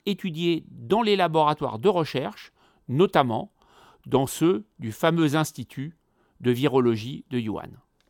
étudiés dans les laboratoires de recherche, notamment dans ceux du fameux institut de virologie de Yuan.